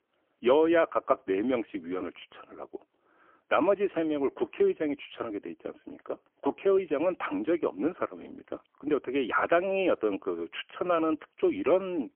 여야 각각 (4명씩) 위원을 추천을 하고 나머지 (3명을) 국회의장이 추천하게 돼 있지 않습니까 국회의장은 당적이 없는 사람입니다 그런데 어떻게 야당이 어떤 그~ 추천하는 특조 이런